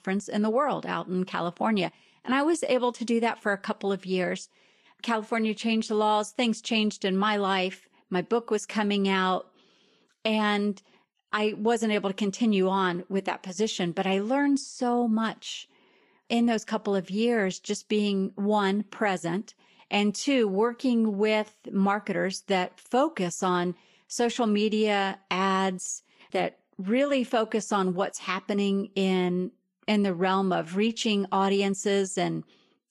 in the world out in California. And I was able to do that for a couple of years. California changed the laws, things changed in my life. My book was coming out, and I wasn't able to continue on with that position. But I learned so much in those couple of years, just being one, present, and two, working with marketers that focus on social media ads that really focus on what's happening in, in the realm of reaching audiences and